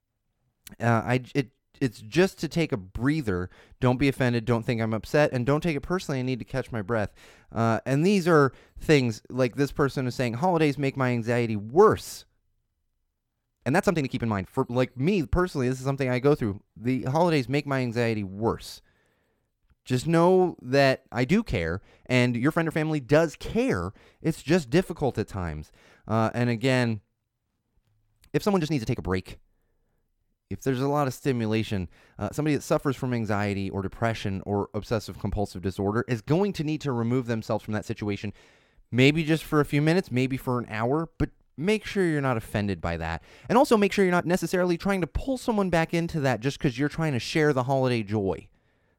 Uh, I, it it's just to take a breather don't be offended don't think i'm upset and don't take it personally i need to catch my breath uh, and these are things like this person is saying holidays make my anxiety worse and that's something to keep in mind for like me personally this is something i go through the holidays make my anxiety worse just know that i do care and your friend or family does care it's just difficult at times uh, and again if someone just needs to take a break if there's a lot of stimulation, uh, somebody that suffers from anxiety or depression or obsessive compulsive disorder is going to need to remove themselves from that situation, maybe just for a few minutes, maybe for an hour, but make sure you're not offended by that. And also make sure you're not necessarily trying to pull someone back into that just because you're trying to share the holiday joy.